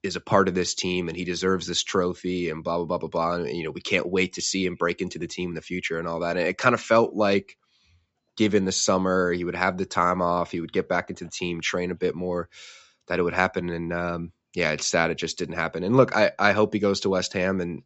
is a part of this team and he deserves this trophy and blah, blah, blah, blah, blah. And, you know, we can't wait to see him break into the team in the future and all that. And it kind of felt like given the summer, he would have the time off, he would get back into the team, train a bit more that it would happen. And, um, yeah, it's sad. It just didn't happen. And look, I, I hope he goes to West Ham and,